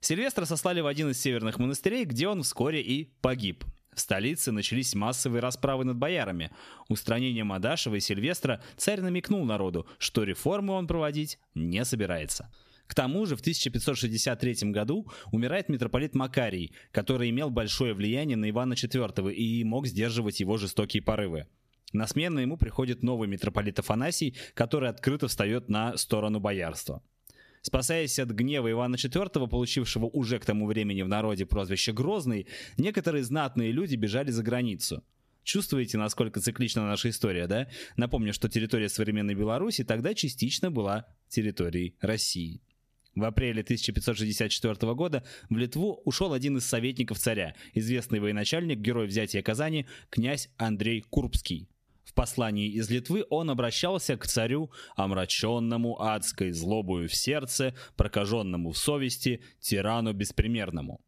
Сильвестра сослали в один из северных монастырей, где он вскоре и погиб. В столице начались массовые расправы над боярами устранением Адашева и Сильвестра царь намекнул народу, что реформы он проводить не собирается. К тому же в 1563 году умирает митрополит Макарий, который имел большое влияние на Ивана IV и мог сдерживать его жестокие порывы. На смену ему приходит новый митрополит Афанасий, который открыто встает на сторону боярства. Спасаясь от гнева Ивана IV, получившего уже к тому времени в народе прозвище «Грозный», некоторые знатные люди бежали за границу. Чувствуете, насколько циклична наша история, да? Напомню, что территория современной Беларуси тогда частично была территорией России. В апреле 1564 года в Литву ушел один из советников царя, известный военачальник, герой взятия Казани, князь Андрей Курбский. В послании из Литвы он обращался к царю, омраченному адской злобою в сердце, прокаженному в совести, тирану беспримерному.